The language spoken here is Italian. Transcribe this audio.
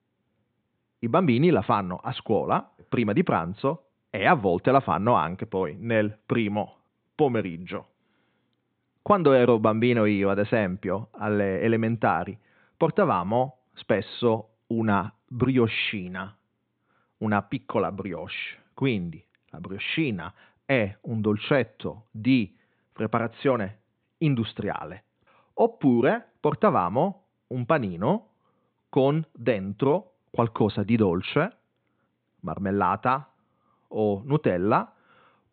I bambini la fanno a scuola prima di pranzo e a volte la fanno anche poi nel primo pomeriggio. Quando ero bambino io, ad esempio, alle elementari, portavamo spesso una brioscina, una piccola brioche, quindi la brioscina è un dolcetto di preparazione industriale. Oppure portavamo un panino con dentro qualcosa di dolce, marmellata o nutella,